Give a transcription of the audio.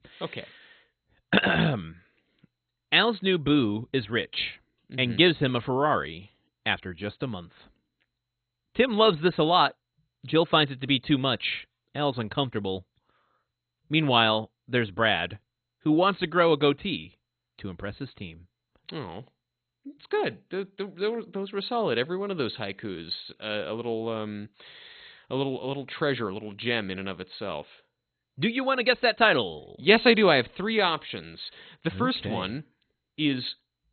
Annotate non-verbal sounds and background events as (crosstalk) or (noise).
(laughs) okay. (clears throat) Al's new boo is rich and mm-hmm. gives him a Ferrari after just a month. Tim loves this a lot. Jill finds it to be too much. Al's uncomfortable. Meanwhile, there's Brad who wants to grow a goatee to impress his team. Oh it's good those were solid every one of those haikus a little, um, a, little, a little treasure a little gem in and of itself do you want to guess that title yes i do i have three options the okay. first one is